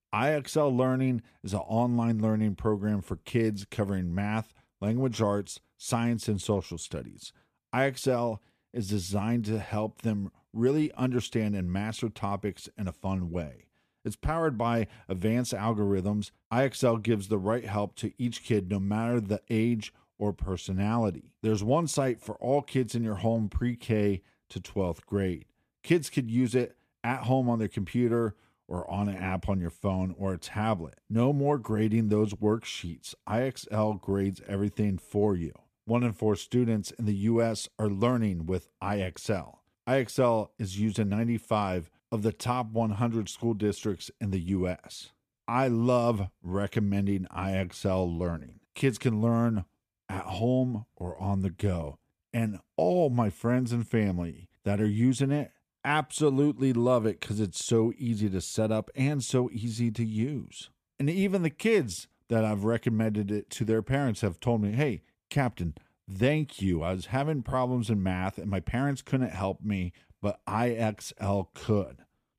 IXL Learning is an online learning program for kids covering math, language arts, science, and social studies. IXL is designed to help them really understand and master topics in a fun way. It's powered by advanced algorithms. IXL gives the right help to each kid no matter the age or personality there's one site for all kids in your home pre-k to 12th grade kids could use it at home on their computer or on an app on your phone or a tablet no more grading those worksheets ixl grades everything for you one in four students in the u.s are learning with ixl ixl is used in 95 of the top 100 school districts in the u.s i love recommending ixl learning kids can learn at home or on the go. And all my friends and family that are using it absolutely love it because it's so easy to set up and so easy to use. And even the kids that I've recommended it to their parents have told me hey, Captain, thank you. I was having problems in math and my parents couldn't help me, but IXL could.